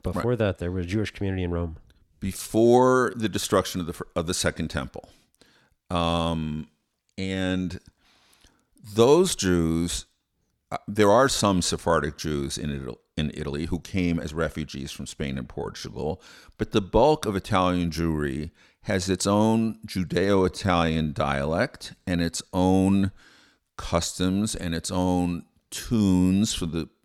before right. that, there was a Jewish community in Rome. Before the destruction of the, of the Second Temple. Um, and those Jews, uh, there are some Sephardic Jews in Italy in Italy who came as refugees from Spain and Portugal, but the bulk of Italian Jewry has its own Judeo Italian dialect and its own customs and its own tunes for the